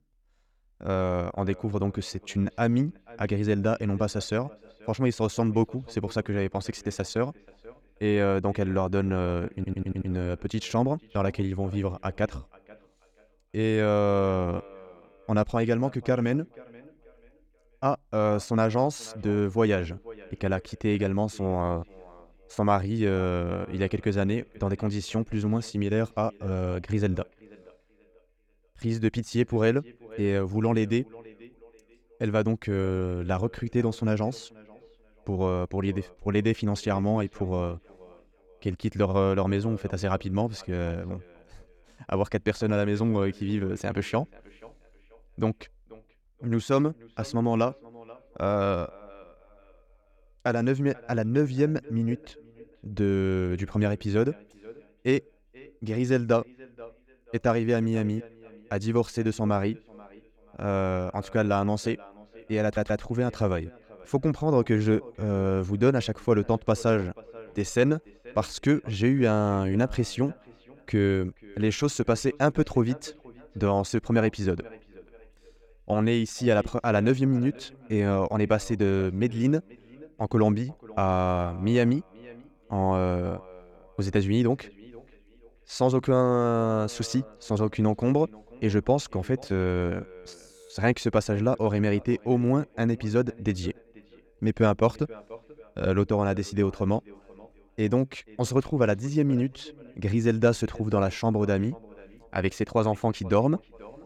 on découvre donc que c'est une amie à Griselda et non pas sa sœur. Franchement, ils se ressemblent beaucoup. C'est pour ça que j'avais pensé que c'était sa sœur. Et euh, donc, elle leur donne euh, une petite chambre dans laquelle ils vont vivre à quatre. Et euh, on apprend également que Carmen a euh, son agence de voyage et qu'elle a quitté également son. Euh, son mari, euh, il y a quelques années, dans des conditions plus ou moins similaires à euh, Griselda. Prise de pitié pour elle et euh, voulant l'aider, elle va donc euh, la recruter dans son agence pour, euh, pour, aider, pour l'aider financièrement et pour euh, qu'elle quitte leur, leur maison, en fait assez rapidement, parce que, bon, avoir quatre personnes à la maison euh, qui vivent, c'est un peu chiant. Donc, nous sommes à ce moment-là. Euh, à la neuvième minute de, du premier épisode, et Griselda est arrivée à Miami, a divorcé de son mari, euh, en tout cas elle l'a annoncé, et elle a trouvé un travail. Faut comprendre que je euh, vous donne à chaque fois le temps de passage des scènes parce que j'ai eu un, une impression que les choses se passaient un peu trop vite dans ce premier épisode. On est ici à la neuvième à la minute et euh, on est passé de Medeline en Colombie, à Miami, en, euh, aux États-Unis, donc, sans aucun souci, sans aucune encombre. Et je pense qu'en fait, euh, rien que ce passage-là aurait mérité au moins un épisode dédié. Mais peu importe, euh, l'auteur en a décidé autrement. Et donc, on se retrouve à la dixième minute, Griselda se trouve dans la chambre d'amis, avec ses trois enfants qui dorment,